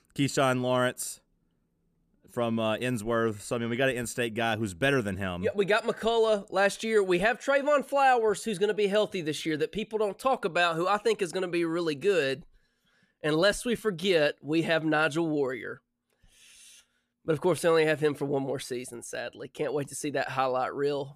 Keyshawn Lawrence. From uh, Innsworth, so I mean we got an in-state guy who's better than him. Yeah, we got McCullough last year. We have Trayvon Flowers who's going to be healthy this year that people don't talk about, who I think is going to be really good. Unless we forget, we have Nigel Warrior. But of course, they only have him for one more season. Sadly, can't wait to see that highlight reel